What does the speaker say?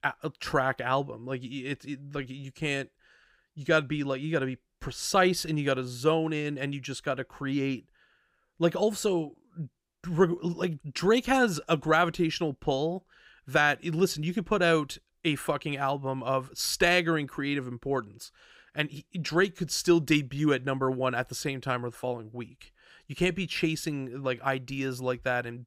a- track album like it's it, like you can't you gotta be like you gotta be precise and you gotta zone in and you just gotta create like, also, like, Drake has a gravitational pull that, listen, you could put out a fucking album of staggering creative importance, and he, Drake could still debut at number one at the same time or the following week. You can't be chasing, like, ideas like that and